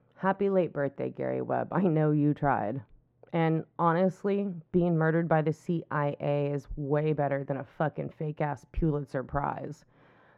Happy late birthday, Gary Webb. I know you tried. And honestly, being murdered by the CIA is way better than a fucking fake ass Pulitzer Prize.